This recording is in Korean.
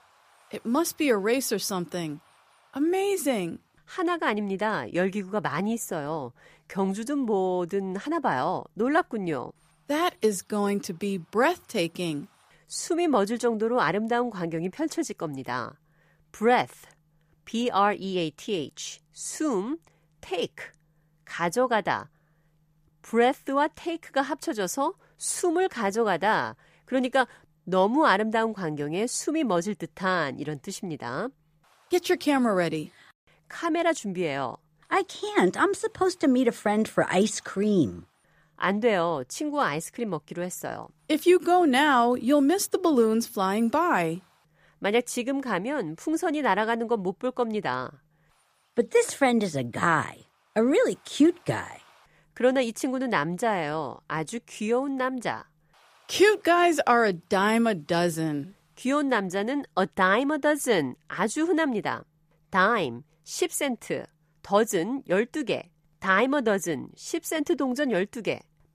It must be a race or something. Amazing. 하나가 아닙니다. 열 기구가 많이 있어요. 경주든 뭐든 하나 봐요. 놀랍군요. That is going to be breathtaking. 숨이 멎을 정도로 아름다운 광경이 펼쳐질 겁니다. breath. B R E A T H. 숨. take. 가져가다. breath와 take가 합쳐져서 숨을 가져가다. 그러니까 너무 아름다운 광경에 숨이 멎을 듯한 이런 뜻입니다. Get your camera ready. 카메라 준비해요. I can't. I'm supposed to meet a friend for ice cream. 안 돼요. 친구와 아이스크림 먹기로 했어요. If you go now, you'll miss the balloons flying by. 만약 지금 가면 풍선이 날아가는 걸못볼 겁니다. But this friend is a guy. A really cute guy. 그러나 이 친구는 남자예요. 아주 귀여운 남자. Cute guys are a dime a dozen. 귀여운 남자는 a dime a dozen. 아주 흔합니다. dime 10센트, 더즌 12개, 다이머 더즌, 10센트 동전 12개.